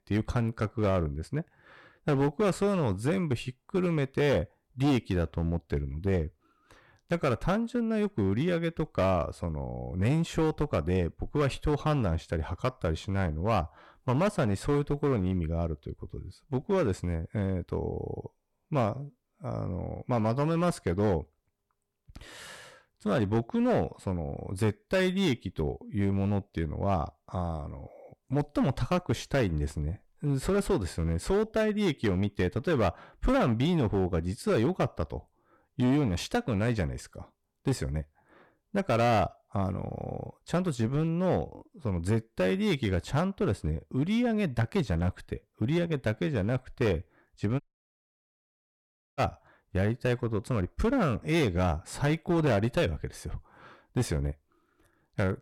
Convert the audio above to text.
ていう感覚があるんですね。だから僕はそういうのを全部ひっくるめて利益だと思ってるので、だから単純なよく売上げとか、その、年少とかで僕は人を判断したり、測ったりしないのは、まあ、まさにそういうところに意味があるということです。僕はですね、えっ、ー、と、まああの、まあ、まとめますけど、つまり僕の,その絶対利益というものっていうのはあの最も高くしたいんですねそれはそうですよね相対利益を見て例えばプラン B の方が実は良かったというようにはしたくないじゃないですかですよねだからあのちゃんと自分の,その絶対利益がちゃんとですね売り上げだけじゃなくて売り上げだけじゃなくて自分かやりたいこと、つまりプラン A が最高でありたいわけですよ。ですよね